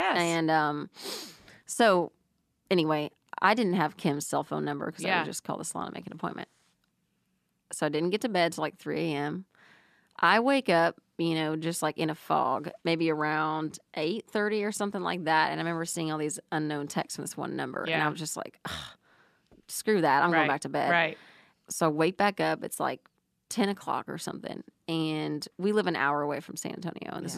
And um, so, anyway, I didn't have Kim's cell phone number because yeah. I would just call the salon and make an appointment. So I didn't get to bed till like 3 a.m. I wake up, you know, just like in a fog, maybe around eight thirty or something like that, and I remember seeing all these unknown texts from this one number. Yeah. And I was just like, Ugh, screw that, I'm right. going back to bed. Right. So I wake back up, it's like ten o'clock or something, and we live an hour away from San Antonio and this